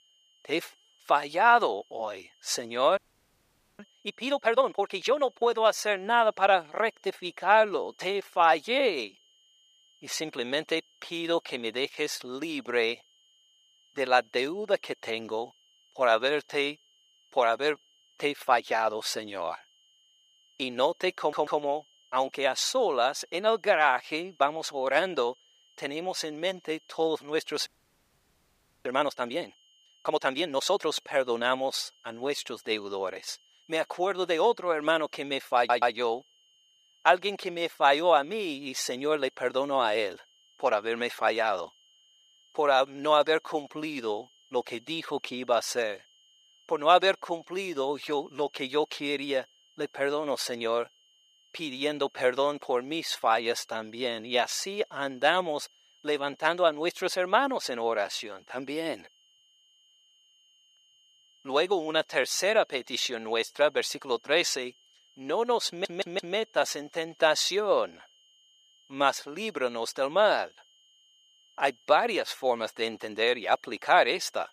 Te he fallado hoy, Señor, y pido perdón porque yo no puedo hacer nada para rectificarlo, te fallé. Y simplemente pido que me dejes libre de la deuda que tengo por haberte por haberte fallado, Señor. Y note cómo aunque a solas en el garaje vamos orando tenemos en mente todos nuestros hermanos también, como también nosotros perdonamos a nuestros deudores. Me acuerdo de otro hermano que me falló, alguien que me falló a mí y el Señor le perdono a él por haberme fallado, por no haber cumplido lo que dijo que iba a hacer, por no haber cumplido yo, lo que yo quería, le perdono Señor, pidiendo perdón por mis fallas también, y así andamos levantando a nuestros hermanos en oración también. Luego una tercera petición nuestra, versículo 13, no nos metas en tentación, mas líbranos del mal. Hay varias formas de entender y aplicar esta.